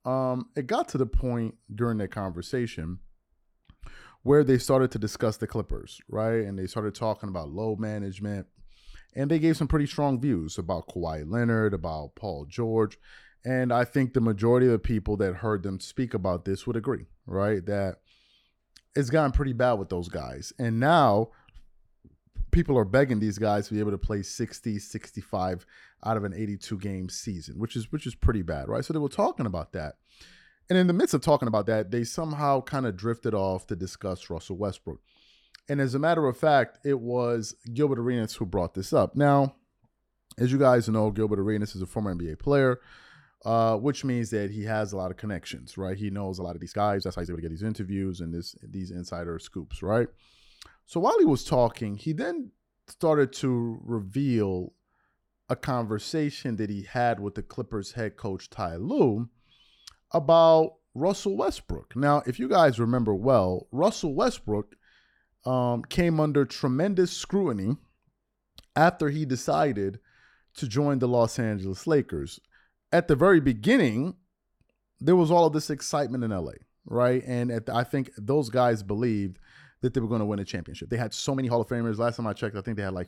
um it got to the point during that conversation where they started to discuss the clippers, right? And they started talking about low management and they gave some pretty strong views about Kawhi Leonard, about Paul George. And I think the majority of the people that heard them speak about this would agree, right? That it's gotten pretty bad with those guys. And now People are begging these guys to be able to play 60, 65 out of an 82 game season, which is which is pretty bad, right? So they were talking about that. And in the midst of talking about that, they somehow kind of drifted off to discuss Russell Westbrook. And as a matter of fact, it was Gilbert Arenas who brought this up. Now, as you guys know, Gilbert Arenas is a former NBA player, uh, which means that he has a lot of connections, right? He knows a lot of these guys. That's how he's able to get these interviews and this these insider scoops, right? so while he was talking he then started to reveal a conversation that he had with the clippers head coach ty lou about russell westbrook now if you guys remember well russell westbrook um, came under tremendous scrutiny after he decided to join the los angeles lakers at the very beginning there was all of this excitement in la right and at the, i think those guys believed that they were going to win a championship. They had so many Hall of Famers. Last time I checked, I think they had